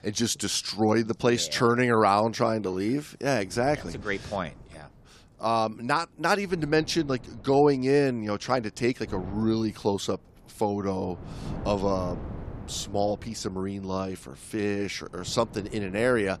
it just destroyed the place yeah. turning around trying to leave yeah exactly yeah, that's a great point yeah um, not, not even to mention like going in, you know, trying to take like a really close-up photo of a small piece of marine life or fish or, or something in an area,